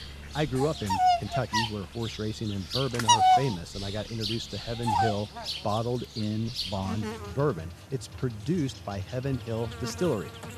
I grew up in Kentucky where horse racing and bourbon are famous and I got introduced to Heaven Hill Bottled in Bond bourbon. It's produced by Heaven Hill Distillery,